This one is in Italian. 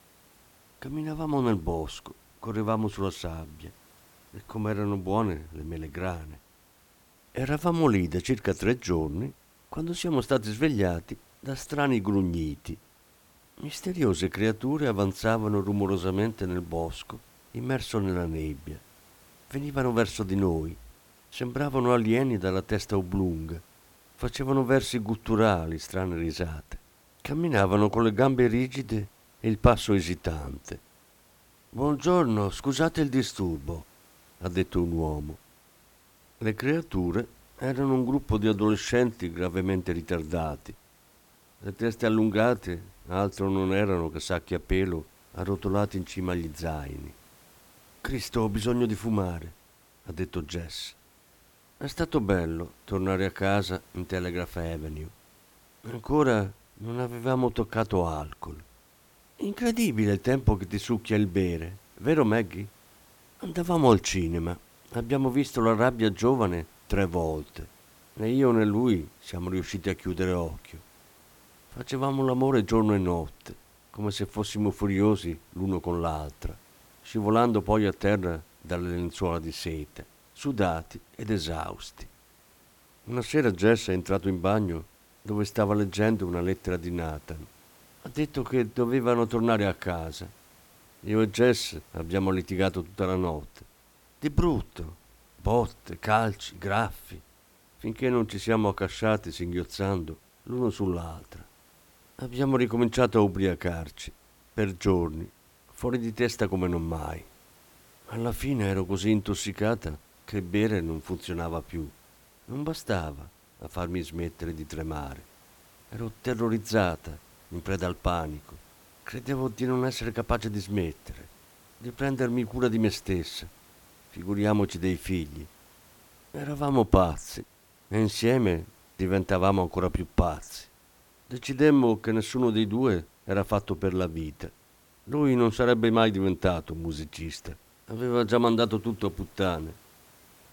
Camminavamo nel bosco, correvamo sulla sabbia, e come erano buone le melegrane. Eravamo lì da circa tre giorni, quando siamo stati svegliati da strani grugniti. Misteriose creature avanzavano rumorosamente nel bosco, immerso nella nebbia. Venivano verso di noi, sembravano alieni dalla testa oblunga, Facevano versi gutturali, strane risate. Camminavano con le gambe rigide e il passo esitante. Buongiorno, scusate il disturbo, ha detto un uomo. Le creature erano un gruppo di adolescenti gravemente ritardati. Le teste allungate, altro non erano che sacchi a pelo arrotolati in cima agli zaini. Cristo, ho bisogno di fumare, ha detto Jess. È stato bello tornare a casa in Telegraph Avenue. Ancora non avevamo toccato alcol. Incredibile il tempo che ti succhia il bere, vero Maggie? Andavamo al cinema, abbiamo visto la rabbia giovane tre volte, né io né lui siamo riusciti a chiudere occhio. Facevamo l'amore giorno e notte, come se fossimo furiosi l'uno con l'altra, scivolando poi a terra dalla lenzuola di sete. Sudati ed esausti. Una sera Jess è entrato in bagno dove stava leggendo una lettera di Nathan. Ha detto che dovevano tornare a casa. Io e Jess abbiamo litigato tutta la notte. Di brutto. Botte, calci, graffi. Finché non ci siamo accasciati singhiozzando l'uno sull'altra. Abbiamo ricominciato a ubriacarci. Per giorni. Fuori di testa come non mai. Alla fine ero così intossicata. Che bere non funzionava più. Non bastava a farmi smettere di tremare. Ero terrorizzata, in preda al panico. Credevo di non essere capace di smettere, di prendermi cura di me stessa. Figuriamoci dei figli. Eravamo pazzi. E insieme diventavamo ancora più pazzi. Decidemmo che nessuno dei due era fatto per la vita. Lui non sarebbe mai diventato un musicista. Aveva già mandato tutto a puttane.